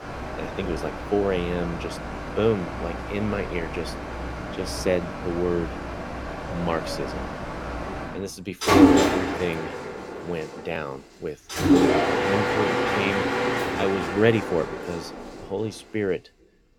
i think it was like 4am just boom like in my ear just just said the word marxism and this is before everything went down with COVID. But when COVID came, I was ready for it because the Holy Spirit